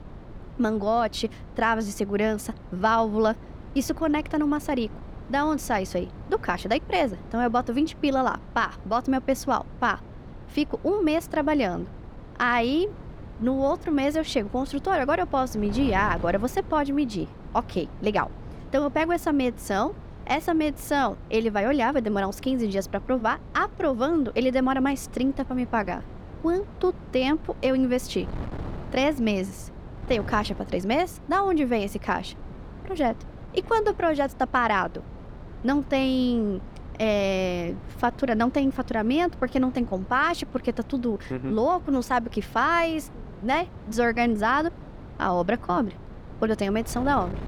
Mangote, travas de segurança, válvula, isso conecta no maçarico. Da onde sai isso aí? Do caixa da empresa. Então eu boto 20 pila lá, pá, boto meu pessoal, pá. Fico um mês trabalhando. Aí no outro mês eu chego, construtor, agora eu posso medir? Ah, agora você pode medir. Ok, legal. Então eu pego essa medição, essa medição ele vai olhar, vai demorar uns 15 dias para aprovar. Aprovando, ele demora mais 30 para me pagar. Quanto tempo eu investi? Três uhum. Três meses. Tenho caixa pra três meses. Da onde vem esse caixa? Projeto. E quando o projeto tá parado? Não tem é, fatura, não tem faturamento, porque não tem compacte? porque tá tudo uhum. louco, não sabe o que faz, né? Desorganizado. A obra cobre. Uhum. Porque eu tenho uma edição da obra.